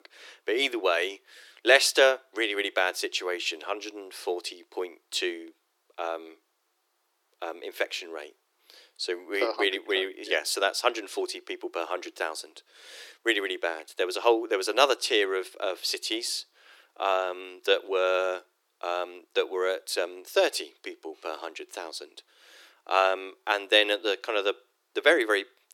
But either way, Leicester really, really bad situation. Hundred and forty point two um, um, infection rate. So re- really, really, yeah. So that's hundred and forty people per hundred thousand. Really, really bad. There was a whole. There was another tier of of cities um, that were um, that were at um, thirty people per hundred thousand. Um, and then at the kind of the, the very, very,